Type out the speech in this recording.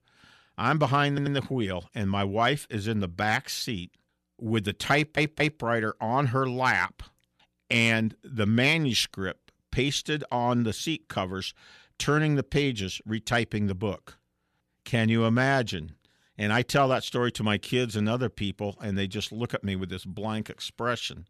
I'm behind the wheel, and my wife is in the back seat with the typewriter on her lap and the manuscript. Pasted on the seat covers, turning the pages, retyping the book. Can you imagine? And I tell that story to my kids and other people, and they just look at me with this blank expression.